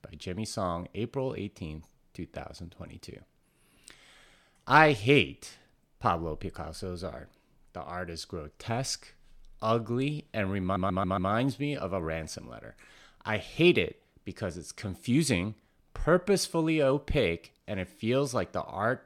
By Jimmy Song, April 18, 2022. I hate Pablo Picasso's art. The art is grotesque, ugly, and reminds me of a ransom letter. I hate it because it's confusing purposefully opaque and it feels like the art